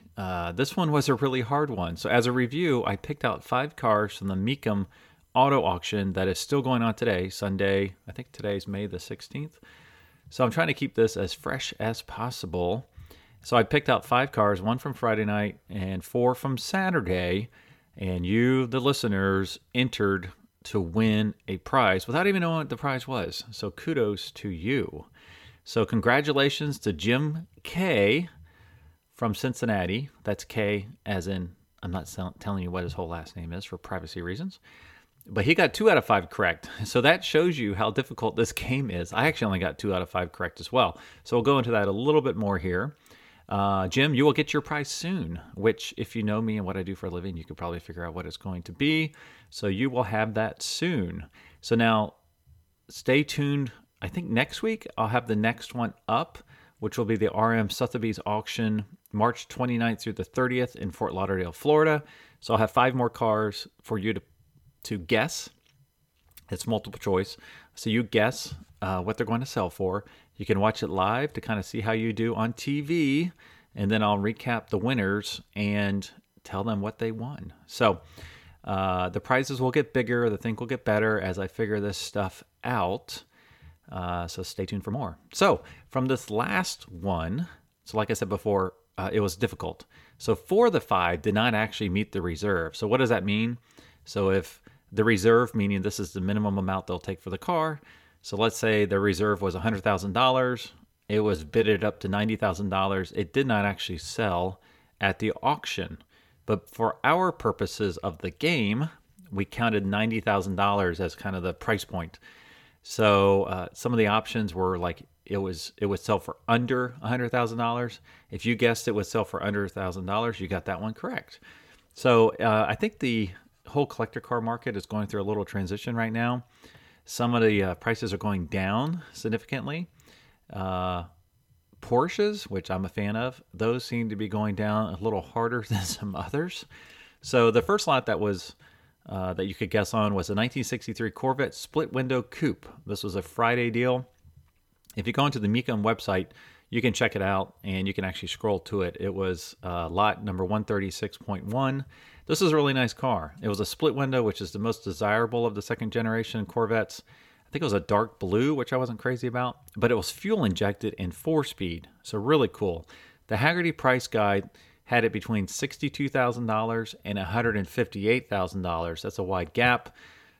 Uh, this one was a really hard one. So, as a review, I picked out five cars from the Meekum. Auto auction that is still going on today, Sunday. I think today's May the 16th. So I'm trying to keep this as fresh as possible. So I picked out five cars one from Friday night and four from Saturday. And you, the listeners, entered to win a prize without even knowing what the prize was. So kudos to you. So congratulations to Jim K from Cincinnati. That's K as in I'm not telling you what his whole last name is for privacy reasons but he got two out of five correct. So that shows you how difficult this game is. I actually only got two out of five correct as well. So we'll go into that a little bit more here. Uh, Jim, you will get your price soon, which if you know me and what I do for a living, you could probably figure out what it's going to be. So you will have that soon. So now stay tuned. I think next week I'll have the next one up, which will be the RM Sotheby's auction, March 29th through the 30th in Fort Lauderdale, Florida. So I'll have five more cars for you to, to guess, it's multiple choice. So you guess uh, what they're going to sell for. You can watch it live to kind of see how you do on TV, and then I'll recap the winners and tell them what they won. So uh, the prizes will get bigger, the thing will get better as I figure this stuff out. Uh, so stay tuned for more. So from this last one, so like I said before, uh, it was difficult. So four of the five did not actually meet the reserve. So what does that mean? So if the reserve meaning this is the minimum amount they'll take for the car. So let's say the reserve was $100,000. It was bid up to $90,000. It did not actually sell at the auction, but for our purposes of the game, we counted $90,000 as kind of the price point. So uh, some of the options were like it was it would sell for under $100,000. If you guessed it would sell for under $1,000, you got that one correct. So uh, I think the whole collector car market is going through a little transition right now some of the uh, prices are going down significantly uh, porsches which i'm a fan of those seem to be going down a little harder than some others so the first lot that was uh, that you could guess on was a 1963 corvette split window coupe this was a friday deal if you go onto the mecum website you can check it out, and you can actually scroll to it. It was uh, lot number one thirty six point one. This is a really nice car. It was a split window, which is the most desirable of the second generation Corvettes. I think it was a dark blue, which I wasn't crazy about, but it was fuel injected and four speed, so really cool. The Haggerty Price Guide had it between sixty two thousand dollars and one hundred and fifty eight thousand dollars. That's a wide gap.